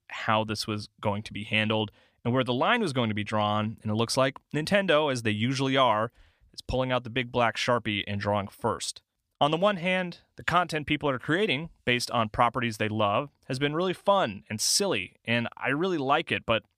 how this was going to be handled and where the line was going to be drawn, and it looks like Nintendo, as they usually are, is pulling out the big black Sharpie and drawing first. On the one hand, the content people are creating based on properties they love has been really fun and silly and I really like it, but